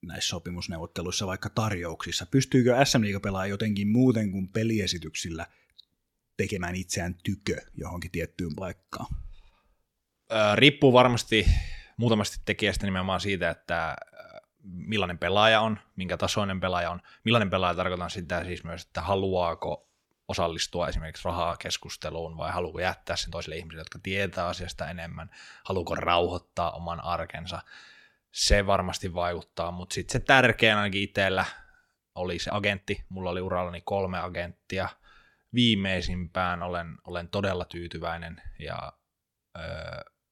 näissä sopimusneuvotteluissa vaikka tarjouksissa? Pystyykö SM-liikapelaaja jotenkin muuten kuin peliesityksillä tekemään itseään tykö johonkin tiettyyn paikkaan? Äh, riippuu varmasti muutamasti tekijästä nimenomaan siitä, että millainen pelaaja on, minkä tasoinen pelaaja on. Millainen pelaaja tarkoitan sitä siis myös, että haluaako osallistua esimerkiksi rahaa keskusteluun vai haluaako jättää sen toiselle ihmiselle, jotka tietää asiasta enemmän, haluaako rauhoittaa oman arkensa. Se varmasti vaikuttaa, mutta sitten se tärkein ainakin itsellä oli se agentti. Mulla oli urallani kolme agenttia. Viimeisimpään olen, olen todella tyytyväinen ja... Öö,